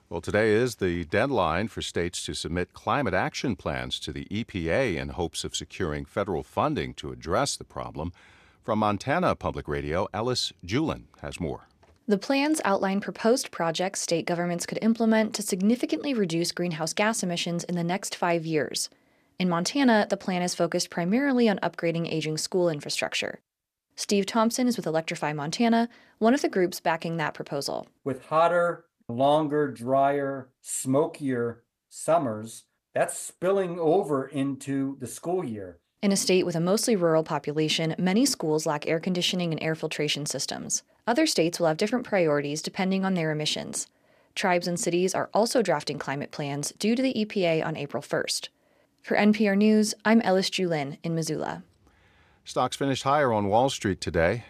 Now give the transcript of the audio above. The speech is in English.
well today is the deadline for states to submit climate action plans to the epa in hopes of securing federal funding to address the problem from montana public radio ellis julin has more the plans outline proposed projects state governments could implement to significantly reduce greenhouse gas emissions in the next five years in Montana, the plan is focused primarily on upgrading aging school infrastructure. Steve Thompson is with Electrify Montana, one of the groups backing that proposal. With hotter, longer, drier, smokier summers, that's spilling over into the school year. In a state with a mostly rural population, many schools lack air conditioning and air filtration systems. Other states will have different priorities depending on their emissions. Tribes and cities are also drafting climate plans due to the EPA on April 1st. For NPR News, I'm Ellis Julin in Missoula. Stocks finished higher on Wall Street today.